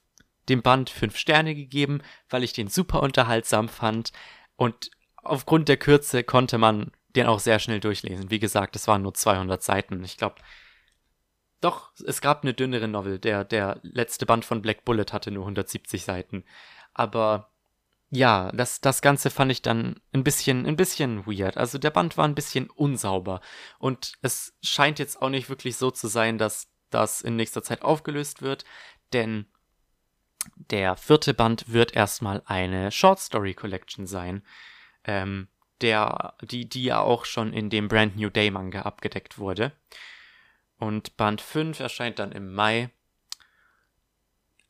dem Band fünf Sterne gegeben, weil ich den super unterhaltsam fand und aufgrund der Kürze konnte man den auch sehr schnell durchlesen. Wie gesagt, es waren nur 200 Seiten. Ich glaube, doch, es gab eine dünnere Novel. Der, der letzte Band von Black Bullet hatte nur 170 Seiten. Aber ja, das, das Ganze fand ich dann ein bisschen, ein bisschen weird. Also, der Band war ein bisschen unsauber und es scheint jetzt auch nicht wirklich so zu sein, dass. Das in nächster Zeit aufgelöst wird, denn der vierte Band wird erstmal eine Short Story Collection sein, ähm, der, die, die ja auch schon in dem Brand New Day Manga abgedeckt wurde. Und Band 5 erscheint dann im Mai.